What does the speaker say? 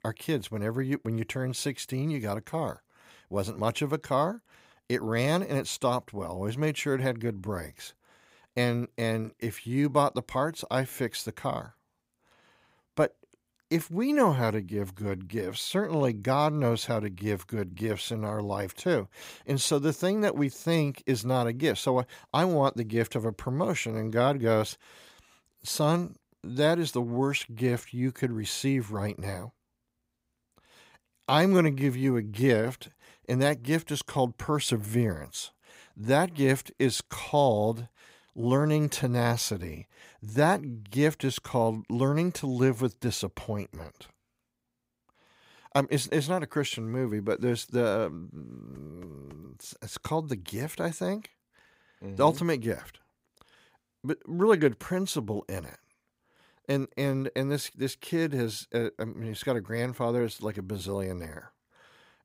our kids whenever you when you turn sixteen, you got a car. It wasn't much of a car. it ran and it stopped well, always made sure it had good brakes and And if you bought the parts, I fixed the car. But if we know how to give good gifts, certainly God knows how to give good gifts in our life too. And so the thing that we think is not a gift. so I, I want the gift of a promotion and God goes, son that is the worst gift you could receive right now i'm going to give you a gift and that gift is called perseverance that gift is called learning tenacity that gift is called learning to live with disappointment um, it's, it's not a christian movie but there's the it's called the gift i think mm-hmm. the ultimate gift but really good principle in it and and and this this kid has i mean he's got a grandfather is like a bazillionaire